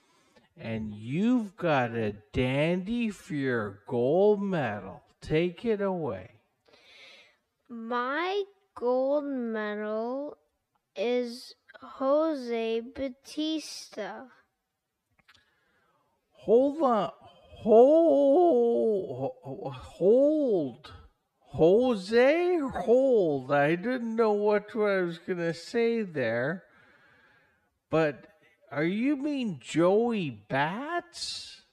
and you've got a dandy for your gold medal. Take it away. My gold medal is Jose Batista. Hold on, hold hold. Jose, hold. I didn't know what I was going to say there. But are you mean Joey Bats?